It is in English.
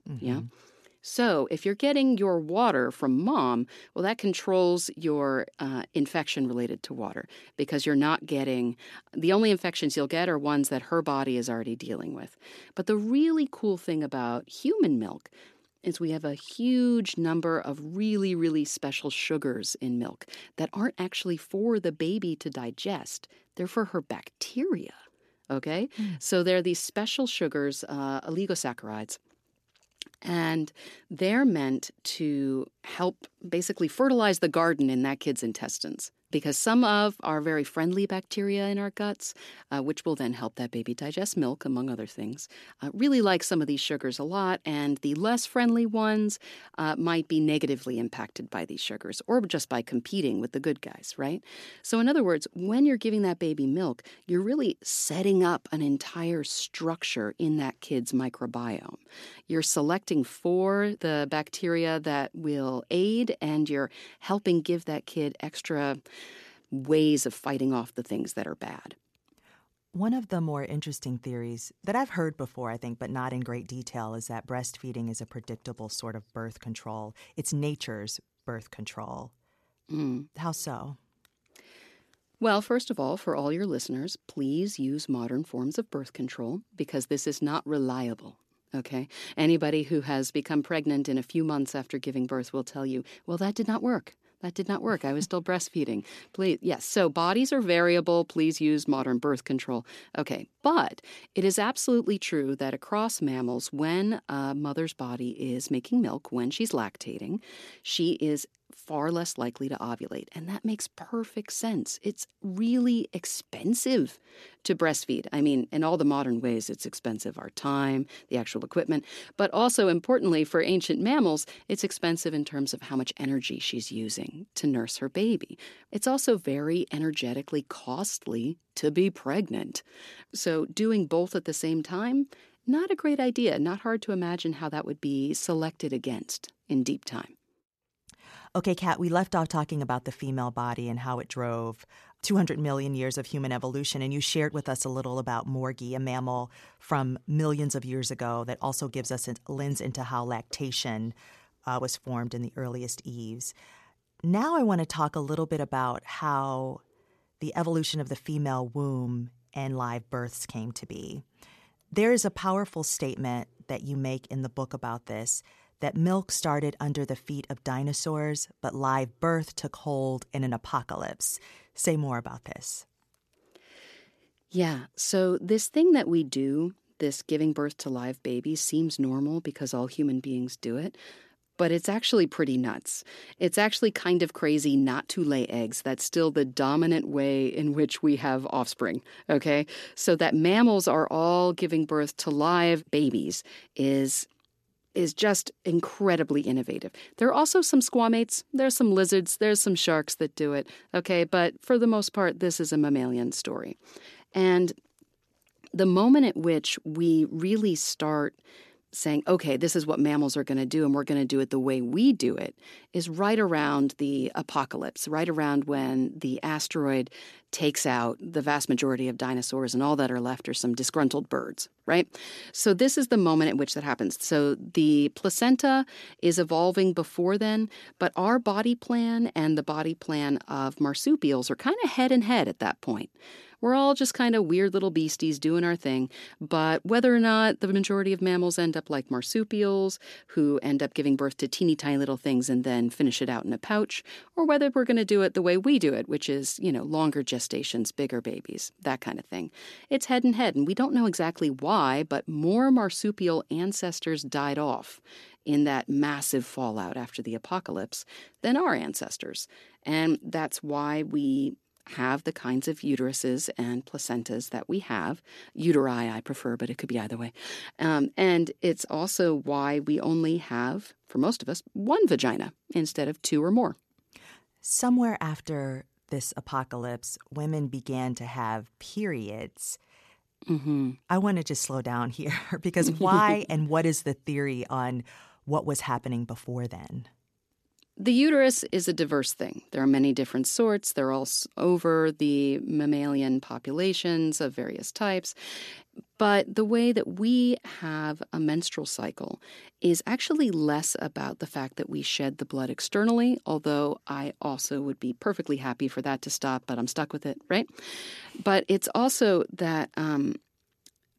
Mm-hmm. Yeah? so if you're getting your water from mom well that controls your uh, infection related to water because you're not getting the only infections you'll get are ones that her body is already dealing with but the really cool thing about human milk is we have a huge number of really really special sugars in milk that aren't actually for the baby to digest they're for her bacteria okay mm. so there are these special sugars uh, oligosaccharides and they're meant to help basically fertilize the garden in that kid's intestines. Because some of our very friendly bacteria in our guts, uh, which will then help that baby digest milk, among other things, uh, really like some of these sugars a lot. And the less friendly ones uh, might be negatively impacted by these sugars or just by competing with the good guys, right? So, in other words, when you're giving that baby milk, you're really setting up an entire structure in that kid's microbiome. You're selecting for the bacteria that will aid and you're helping give that kid extra. Ways of fighting off the things that are bad. One of the more interesting theories that I've heard before, I think, but not in great detail, is that breastfeeding is a predictable sort of birth control. It's nature's birth control. Mm. How so? Well, first of all, for all your listeners, please use modern forms of birth control because this is not reliable. Okay? Anybody who has become pregnant in a few months after giving birth will tell you, well, that did not work. That did not work. I was still breastfeeding. Please, yes. So, bodies are variable. Please use modern birth control. Okay. But it is absolutely true that across mammals, when a mother's body is making milk, when she's lactating, she is Far less likely to ovulate, and that makes perfect sense. It's really expensive to breastfeed. I mean, in all the modern ways, it's expensive our time, the actual equipment. But also, importantly, for ancient mammals, it's expensive in terms of how much energy she's using to nurse her baby. It's also very energetically costly to be pregnant. So, doing both at the same time, not a great idea. Not hard to imagine how that would be selected against in deep time. Okay, Kat, we left off talking about the female body and how it drove 200 million years of human evolution, and you shared with us a little about morgi, a mammal from millions of years ago that also gives us a lens into how lactation uh, was formed in the earliest eves. Now I want to talk a little bit about how the evolution of the female womb and live births came to be. There is a powerful statement that you make in the book about this, that milk started under the feet of dinosaurs, but live birth took hold in an apocalypse. Say more about this. Yeah. So, this thing that we do, this giving birth to live babies, seems normal because all human beings do it, but it's actually pretty nuts. It's actually kind of crazy not to lay eggs. That's still the dominant way in which we have offspring, okay? So, that mammals are all giving birth to live babies is is just incredibly innovative. There are also some squamates, there are some lizards, there's some sharks that do it. Okay, but for the most part this is a mammalian story. And the moment at which we really start saying, okay, this is what mammals are going to do and we're going to do it the way we do it is right around the apocalypse, right around when the asteroid takes out the vast majority of dinosaurs and all that are left are some disgruntled birds. Right? so this is the moment at which that happens. So the placenta is evolving before then, but our body plan and the body plan of marsupials are kind of head and head at that point. We're all just kind of weird little beasties doing our thing, but whether or not the majority of mammals end up like marsupials who end up giving birth to teeny tiny little things and then finish it out in a pouch, or whether we're going to do it the way we do it, which is you know longer gestations, bigger babies, that kind of thing, it's head and head and we don't know exactly why but more marsupial ancestors died off in that massive fallout after the apocalypse than our ancestors. And that's why we have the kinds of uteruses and placentas that we have. Uteri, I prefer, but it could be either way. Um, and it's also why we only have, for most of us, one vagina instead of two or more. Somewhere after this apocalypse, women began to have periods. Mm-hmm. I want to just slow down here because why and what is the theory on what was happening before then? The uterus is a diverse thing. There are many different sorts. They're all over the mammalian populations of various types. But the way that we have a menstrual cycle is actually less about the fact that we shed the blood externally, although I also would be perfectly happy for that to stop, but I'm stuck with it, right? But it's also that um,